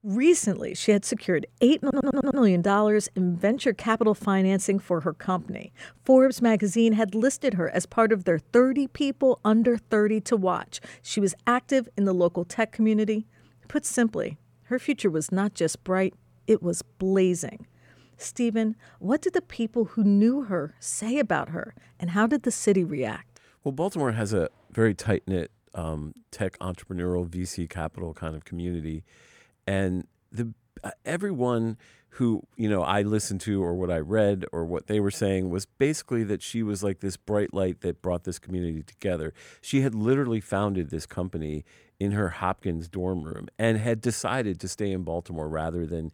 Recently, she had secured $8 million in venture capital financing for her company. Forbes magazine had listed her as part of their 30 people under 30 to watch. She was active in the local tech community. Put simply, her future was not just bright it was blazing stephen what did the people who knew her say about her and how did the city react well baltimore has a very tight-knit um, tech entrepreneurial vc capital kind of community and the, everyone who you know i listened to or what i read or what they were saying was basically that she was like this bright light that brought this community together she had literally founded this company in her Hopkins dorm room and had decided to stay in Baltimore rather than